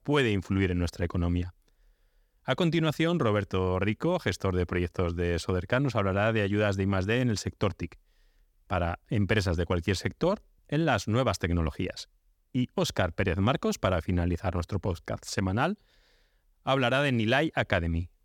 puede influir en nuestra economía. A continuación, Roberto Rico, gestor de proyectos de Soderkan, nos hablará de ayudas de I+.D. en el sector TIC, para empresas de cualquier sector, en las nuevas tecnologías. Y Óscar Pérez Marcos, para finalizar nuestro podcast semanal, hablará de Nilay Academy,